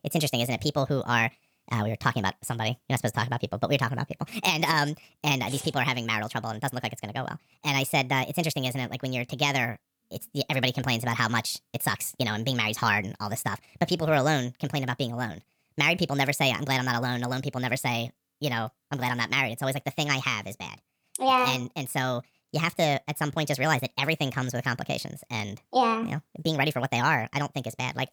it's interesting, isn't it? People who are, uh we were talking about somebody you're not supposed to talk about people but we were talking about people and um and uh, these people are having marital trouble and it doesn't look like it's going to go well and i said uh, it's interesting isn't it like when you're together it's everybody complains about how much it sucks you know and being married's hard and all this stuff but people who are alone complain about being alone married people never say i'm glad i'm not alone alone people never say you know i'm glad i'm not married it's always like the thing i have is bad yeah and and so you have to at some point just realize that everything comes with complications. And yeah, you know, being ready for what they are, I don't think is bad. Like